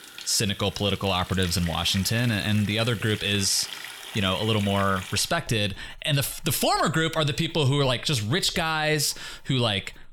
cynical political operatives in Washington. And, and the other group is, you know, a little more respected. And the, the former group are the people who are like just rich guys who like